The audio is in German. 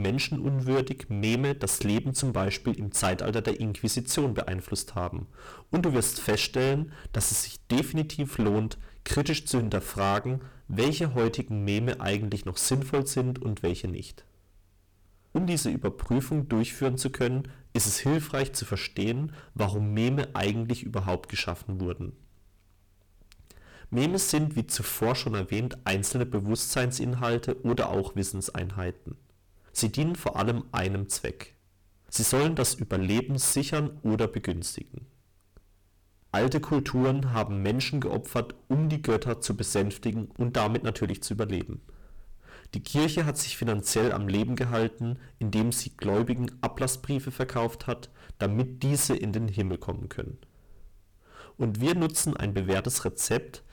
menschenunwürdig Meme das Leben zum Beispiel im Zeitalter der Inquisition beeinflusst haben. Und du wirst feststellen, dass es sich definitiv lohnt, kritisch zu hinterfragen, welche heutigen Meme eigentlich noch sinnvoll sind und welche nicht. Um diese Überprüfung durchführen zu können, ist es hilfreich zu verstehen, warum Meme eigentlich überhaupt geschaffen wurden. Meme sind, wie zuvor schon erwähnt, einzelne Bewusstseinsinhalte oder auch Wissenseinheiten. Sie dienen vor allem einem Zweck: Sie sollen das Überleben sichern oder begünstigen. Alte Kulturen haben Menschen geopfert, um die Götter zu besänftigen und damit natürlich zu überleben. Die Kirche hat sich finanziell am Leben gehalten, indem sie Gläubigen Ablassbriefe verkauft hat, damit diese in den Himmel kommen können. Und wir nutzen ein bewährtes Rezept